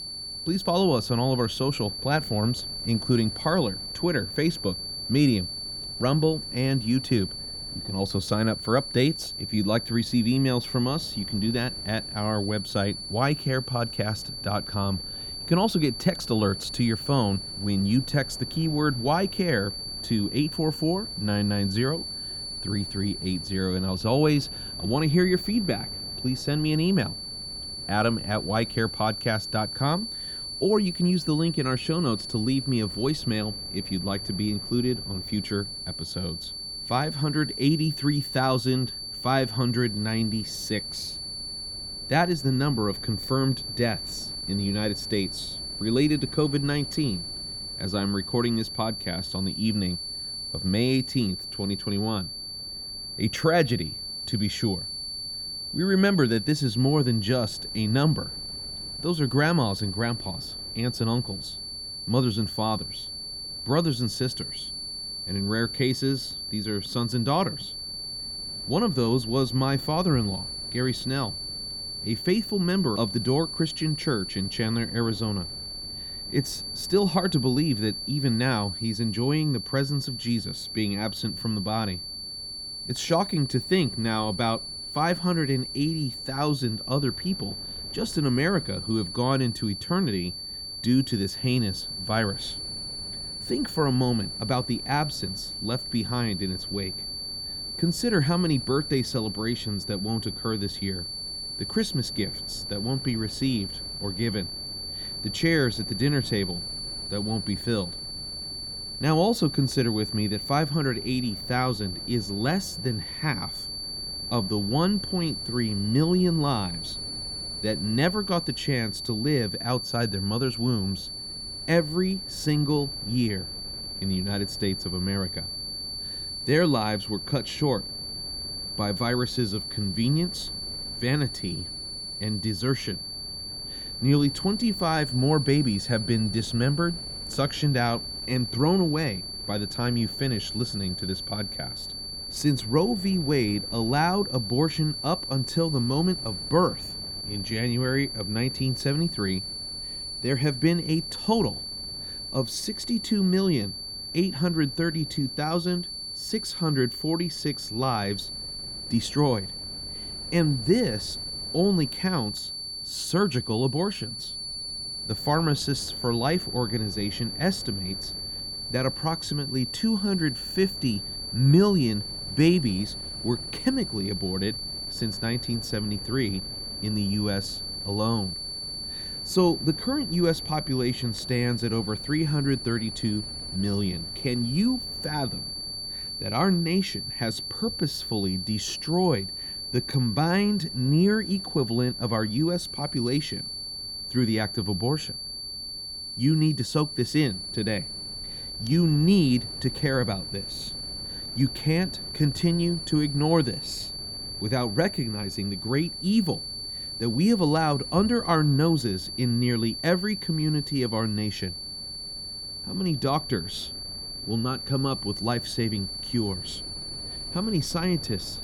Please follow us on all of our social platforms, including Parlor, Twitter, Facebook, Medium, Rumble, and YouTube. You can also sign up for updates. If you'd like to receive emails from us, you can do that at our website, whycarepodcast.com. You can also get text alerts to your phone when you text the keyword YCare to 844 990 3380. And as always, I want to hear your feedback. Please send me an email. Adam at YCarePodcast.com, or you can use the link in our show notes to leave me a voicemail if you'd like to be included on future episodes. 583,596. That is the number of confirmed deaths in the United States related to COVID 19 as I'm recording this podcast on the evening of May 18th, 2021. A tragedy, to be sure. We remember that this is more than just a number. Those are grandmas and grandpas, aunts and uncles, mothers and fathers, brothers and sisters, and in rare cases these are sons and daughters. One of those was my father in law, Gary Snell, a faithful member of the Door Christian Church in Chandler, Arizona. It's still hard to believe that even now he's enjoying the presence of Jesus, being absent from the body. It's shocking to think now about. 580,000 other people just in America who have gone into eternity due to this heinous virus. Think for a moment about the absence left behind in its wake. Consider how many birthday celebrations that won't occur this year, the Christmas gifts that won't be received or given, the chairs at the dinner table that won't be filled. Now, also consider with me that 580,000 is less than half. Of the 1.3 million lives that never got the chance to live outside their mother's wombs every single year in the United States of America. Their lives were cut short by viruses of convenience, vanity, and desertion. Nearly 25 more babies have been dismembered, suctioned out, and thrown away by the time you finish listening to this podcast. Since Roe v. Wade allowed abortion up until the moment of birth in January of 1973, there have been a total of 62,832,646 lives destroyed. And this only counts surgical abortions. The Pharmacists for Life organization estimates that approximately 250 million Babies were chemically aborted since 1973 in the US alone. So the current US population stands at over 332 million. Can you fathom that our nation has purposefully destroyed the combined near equivalent of our US population through the act of abortion? You need to soak this in today. You need to care about this. You can't continue to ignore this without recognizing the great evil that we have allowed under our noses in nearly every community of our nation. How many doctors will not come up with life-saving cures? How many scientists